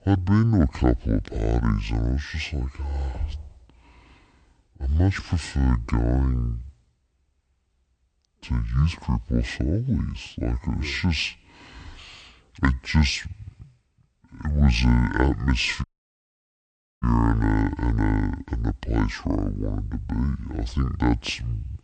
I'd been to a couple of parties and I was just like ah. I much prefer going to youth group or solis. Like it was yeah. just, it just, it was an atmosphere and a and a and a place where I wanted to be. I think that's